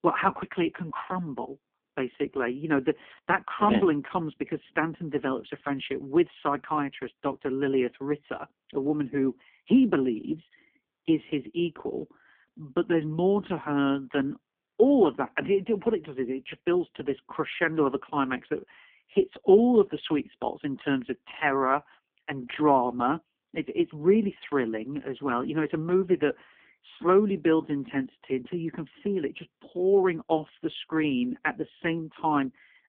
well, how quickly it can crumble, basically. you know the that crumbling oh, yeah. comes because Stanton develops a friendship with psychiatrist Dr. Liliath Ritter, a woman who he believes is his equal but there's more to her than all of that and it, what it does is it just builds to this crescendo of a climax that hits all of the sweet spots in terms of terror and drama it's it's really thrilling as well you know it's a movie that slowly builds intensity until you can feel it just pouring off the screen at the same time